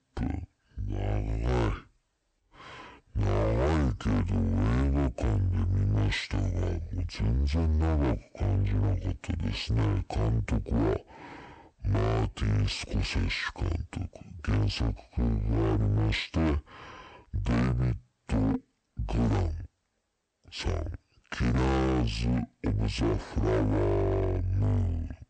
。長い。長いけど映画館で見ましたが、もう全然長く感じなかったですね。監督は、マーティン・スコセッシュ監督、原作がありまして、デイビッド・グランさん、キラーズ・オブ・ザ・フラワームーン